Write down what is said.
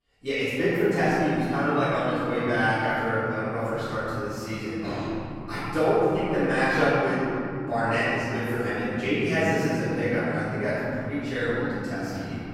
Yeah, it's big for Teske, who's kind of like on his way back after a rougher yes. start to the season. I don't think the matchup with Barnett is good for him, and JD has this as a pickup, and I think that's pretty charitable to Teskey. Mm-hmm.